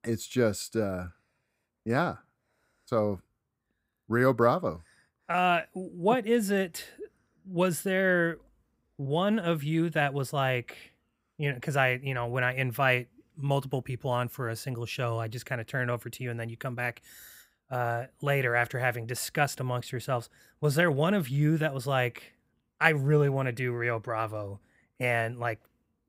it's just uh, yeah. So Rio Bravo. Uh, what is it? Was there? One of you that was like, you know, because I, you know, when I invite multiple people on for a single show, I just kind of turn it over to you, and then you come back uh later after having discussed amongst yourselves. Was there one of you that was like, "I really want to do Rio Bravo," and like,